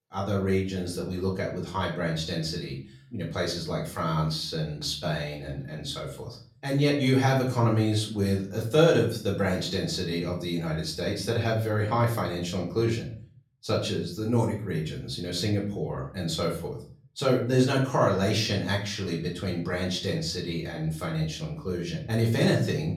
other regions that we look at with high branch density, you know, places like france and spain and, and so forth. and yet you have economies with a third of the branch density of the united states that have very high financial inclusion, such as the nordic regions, you know, singapore and so forth. So there's no correlation actually between branch density and financial inclusion. And if anything,